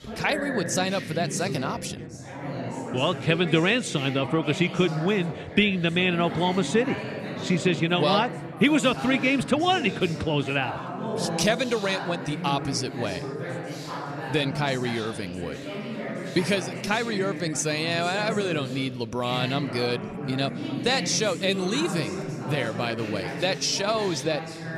Kyrie would sign up for that second option. Well, Kevin Durant signed up for because he couldn't win being the man in Oklahoma City. She so says, You know well, what? He was a three games to one and he couldn't close it out. Kevin Durant went the opposite way than Kyrie Irving would. Because Kyrie Irving saying, yeah, I really don't need LeBron. I'm good. You know, that show and leaving there, by the way, that shows that,